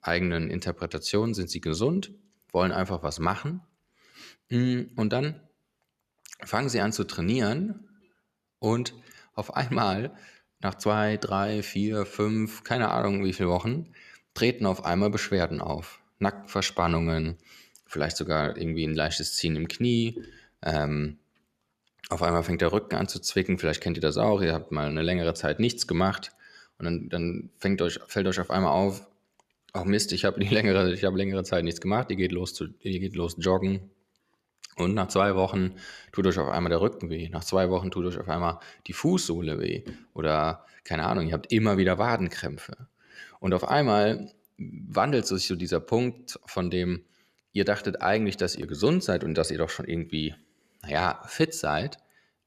eigenen Interpretation sind sie gesund, wollen einfach was machen. Und dann fangen sie an zu trainieren und auf einmal, nach zwei, drei, vier, fünf, keine Ahnung, wie viele Wochen, treten auf einmal Beschwerden auf. Nackenverspannungen, vielleicht sogar irgendwie ein leichtes Ziehen im Knie. Ähm, auf einmal fängt der Rücken an zu zwicken, vielleicht kennt ihr das auch, ihr habt mal eine längere Zeit nichts gemacht. Und dann, dann fängt euch, fällt euch auf einmal auf, ach oh Mist, ich habe längere, hab längere Zeit nichts gemacht, ihr geht los, zu, ihr geht los joggen. Und nach zwei Wochen tut euch auf einmal der Rücken weh, nach zwei Wochen tut euch auf einmal die Fußsohle weh. Oder keine Ahnung, ihr habt immer wieder Wadenkrämpfe. Und auf einmal wandelt sich so dieser Punkt, von dem, ihr dachtet eigentlich, dass ihr gesund seid und dass ihr doch schon irgendwie, naja, fit seid.